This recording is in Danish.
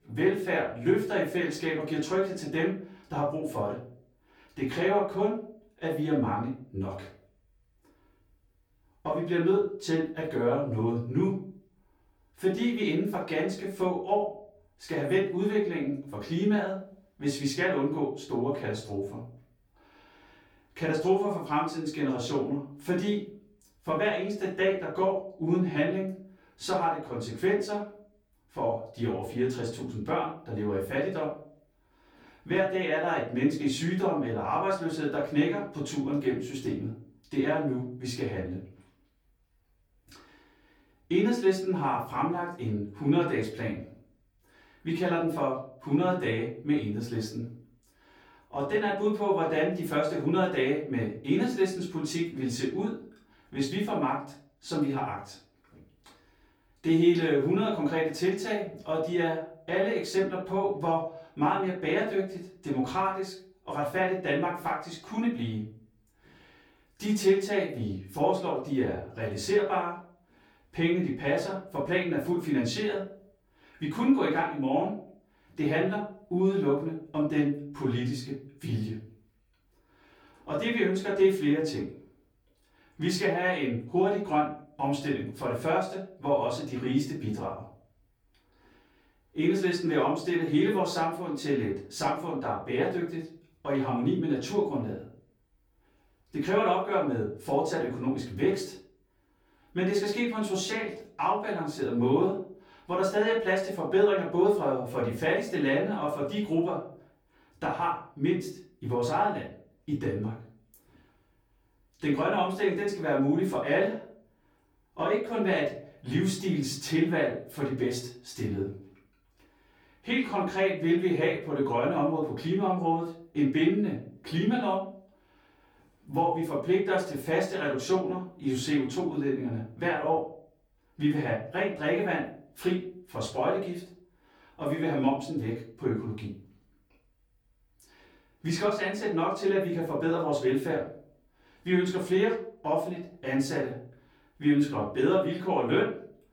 velfærd, løfter i fællesskab og giver tryghed til dem, der har brug for det. Det kræver kun, at vi er mange nok. Og vi bliver nødt til at gøre noget nu. Fordi vi inden for ganske få år skal have vendt udviklingen for klimaet, hvis vi skal undgå store katastrofer. Katastrofer for fremtidens generationer. Fordi for hver eneste dag, der går uden handling, så har det konsekvenser for de over 64.000 børn, der lever i fattigdom. Hver dag er der et menneske i sygdom eller arbejdsløshed, der knækker på turen gennem systemet. Det er nu, vi skal handle. Enhedslisten har fremlagt en 100-dages plan. Vi kalder den for 100 Dage med Enhedslisten. Og den er et bud på, hvordan de første 100 dage med Enhedslistens politik vil se ud, hvis vi får magt, som vi har agt. Det hele 100 konkrete tiltag, og de er alle eksempler på, hvor meget mere bæredygtigt, demokratisk og retfærdigt Danmark faktisk kunne blive. De tiltag, vi foreslår, de er realiserbare. Pengene, de passer, for planen er fuldt finansieret. Vi kunne gå i gang i morgen. Det handler udelukkende om den politiske vilje. Og det, vi ønsker, det er flere ting. Vi skal have en hurtig grøn omstilling for det første, hvor også de rigeste bidrager. Enhedslisten vil omstille hele vores samfund til et samfund, der er bæredygtigt og i harmoni med naturgrundlaget. Det kræver et opgør med fortsat økonomisk vækst, men det skal ske på en socialt afbalanceret måde, hvor der stadig er plads til forbedringer både for de fattigste lande og for de grupper, der har mindst i vores eget land i Danmark. Den grønne omstilling den skal være mulig for alle, og ikke kun være et livsstils tilvalg for de bedst stillede. Helt konkret vil vi have på det grønne område på klimaområdet en bindende klimalov, hvor vi forpligter os til faste reduktioner i CO2-udledningerne hvert år. Vi vil have rent drikkevand, fri for sprøjtegift, og vi vil have momsen væk på økologi. Vi skal også ansætte nok til, at vi kan forbedre vores velfærd. Vi ønsker flere offentligt ansatte vi ønsker bedre vilkår og løn